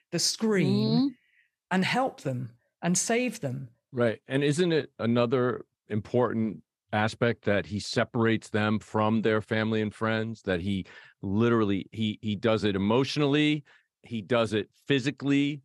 the screen mm-hmm. and help them and save them right and isn't it another important aspect that he separates them from their family and friends that he literally he he does it emotionally he does it physically